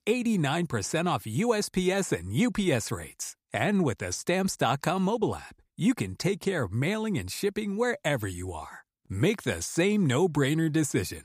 89% off USPS and UPS rates. And with the Stamps.com mobile app, you can take care of mailing and shipping wherever you are. Make the same no brainer decision